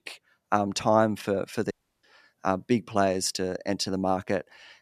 um, time for, for these uh, big players to enter the market.